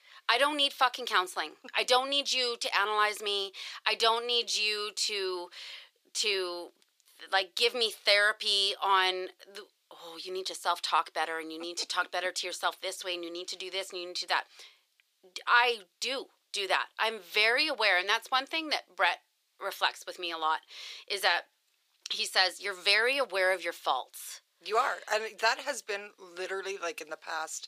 I don't need fucking counseling. I don't need you to analyze me. I don't need you to, to like give me therapy on, the, oh, you need to self talk better and you need to talk better to yourself this way and you need to do this and you need to do that. I do do that. I'm very aware. And that's one thing that Brett reflects with me a lot is that he says, you're very aware of your faults. You are. I and mean, that has been literally like in the past